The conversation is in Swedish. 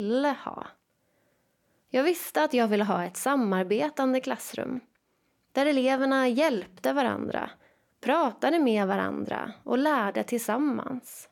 ha. Jag visste att jag ville ha ett samarbetande klassrum där eleverna hjälpte varandra, pratade med varandra och lärde tillsammans.